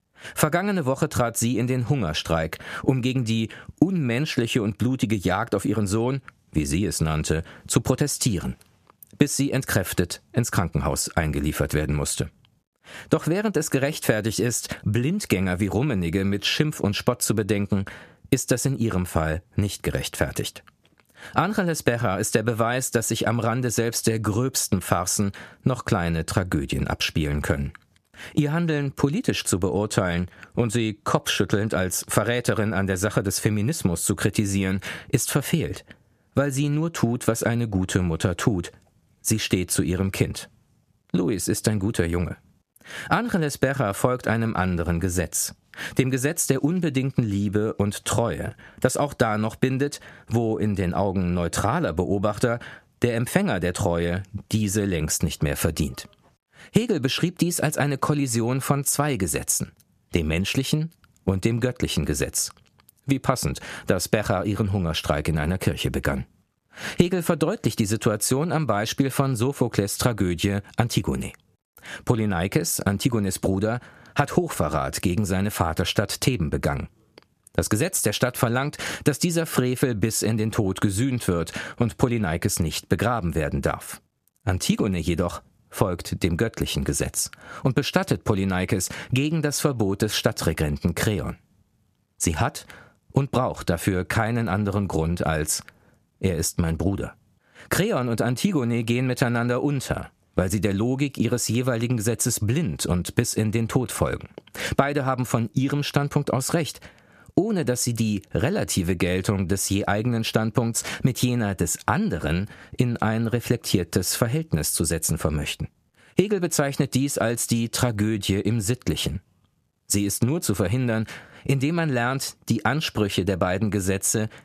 Vergangene Woche trat sie in den Hungerstreik, um gegen die unmenschliche und blutige Jagd auf ihren Sohn, wie sie es nannte, zu protestieren, bis sie entkräftet ins Krankenhaus eingeliefert werden musste. Doch während es gerechtfertigt ist, Blindgänger wie Rummenige mit Schimpf und Spott zu bedenken, ist das in ihrem Fall nicht gerechtfertigt. Angeles Becher ist der Beweis, dass sich am Rande selbst der gröbsten Farcen noch kleine Tragödien abspielen können. Ihr Handeln politisch zu beurteilen und sie kopfschüttelnd als Verräterin an der Sache des Feminismus zu kritisieren, ist verfehlt, weil sie nur tut, was eine gute Mutter tut. Sie steht zu ihrem Kind. Louis ist ein guter Junge. Angeles Berra folgt einem anderen Gesetz: dem Gesetz der unbedingten Liebe und Treue, das auch da noch bindet, wo in den Augen neutraler Beobachter der Empfänger der Treue diese längst nicht mehr verdient. Hegel beschrieb dies als eine Kollision von zwei Gesetzen, dem menschlichen und dem göttlichen Gesetz. Wie passend, dass Becher ihren Hungerstreik in einer Kirche begann. Hegel verdeutlicht die Situation am Beispiel von Sophokles Tragödie Antigone. Polyneikes, Antigones Bruder, hat Hochverrat gegen seine Vaterstadt Theben begangen. Das Gesetz der Stadt verlangt, dass dieser Frevel bis in den Tod gesühnt wird und Polyneikes nicht begraben werden darf. Antigone jedoch folgt dem göttlichen Gesetz und bestattet Polyneikes gegen das Verbot des Stadtregenten Kreon. Sie hat und braucht dafür keinen anderen Grund als: Er ist mein Bruder. Kreon und Antigone gehen miteinander unter, weil sie der Logik ihres jeweiligen Gesetzes blind und bis in den Tod folgen. Beide haben von ihrem Standpunkt aus Recht ohne dass sie die relative Geltung des je eigenen Standpunkts mit jener des anderen in ein reflektiertes Verhältnis zu setzen vermöchten. Hegel bezeichnet dies als die Tragödie im Sittlichen. Sie ist nur zu verhindern, indem man lernt, die Ansprüche der beiden Gesetze